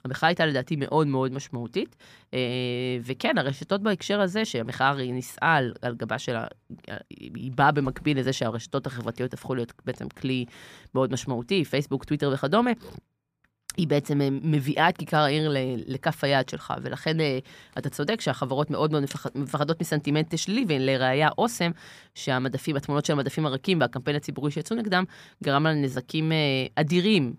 המחאה הייתה לדעתי מאוד מאוד משמעותית. וכן, הרשתות בהקשר הזה, שהמחאה הרי ניסה על גבה שלה, היא באה במקביל לזה שהרשתות החברתיות הפכו להיות בעצם כלי מאוד משמעותי, פייסבוק, טוויטר וכדומה. היא בעצם מביאה את כיכר העיר לכף היד שלך. ולכן אתה צודק שהחברות מאוד מאוד מפחד, מפחדות מסנטימנט שלילי, ולראייה אוסם, שהמדפים, התמונות של המדפים הרכים והקמפיין הציבורי שיצאו נגדם, גרם לה נזקים אדירים